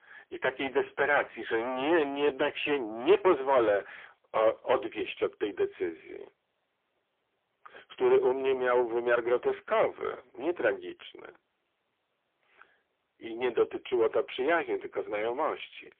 i takiej desperacji, że nie, jednak się nie pozwolę Odwieść od tej decyzji. Który u mnie miał wymiar groteskowy, nietragiczny. I nie dotyczyło to przyjaźni, tylko znajomości,